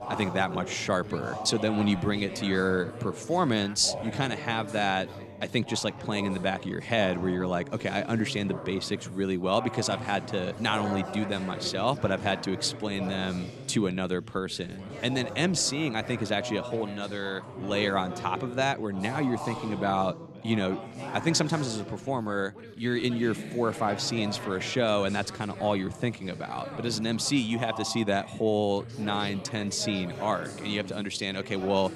I think that much sharper. So then when you bring it to your performance, you kind of have that. I think just like playing in the back of your head where you're like, okay, I understand the basics really well because I've had to not only do them myself, but I've had to explain them to another person. And then MCing I think is actually a whole nother layer on top of that where now you're thinking about, you know, i think sometimes as a performer you're in your four or five scenes for a show and that's kind of all you're thinking about but as an mc you have to see that whole nine ten scene arc and you have to understand okay well